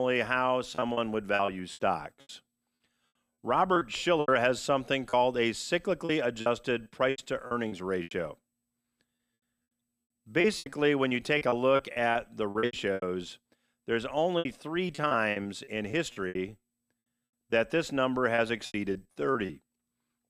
how someone would value stocks robert schiller has something called a cyclically adjusted price to earnings ratio Basically, when you take a look at the ratios, there's only three times in history that this number has exceeded 30,